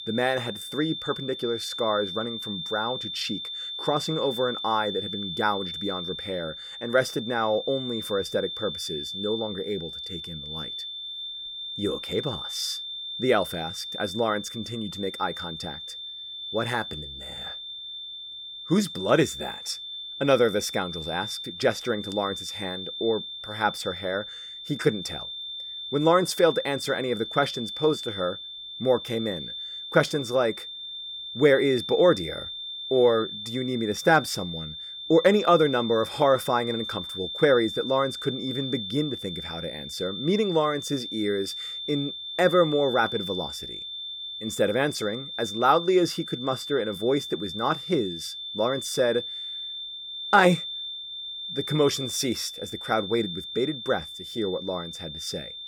The man had three perpendicular scars running from brow to cheek, crossing over an eye that had been gouged beyond repair and rested now only for aesthetic purposes, no longer able to take in the light. You okay, boss? the elf asked, as Lawrence continued to make eye contact. What happened in there? Whose blood is that? another of the scoundrels asked, gesturing to Lawrence's hand, or perhaps her hair. He couldn't tell. When Lawrence failed to answer any of the questions posed to her, more came in questions like where is boordier or do you need me to stab someone or any other number of horrifying and uncomfortable queries that Lawrence couldn't even begin to think of how to answer meeting Lawrence's ears in ever more rapid velocity instead of answering as loudly as he could muster in a voice that was not his Lawrence said i the commotion ceased as the crowd waited with bated breath to hear what Lawrence had to say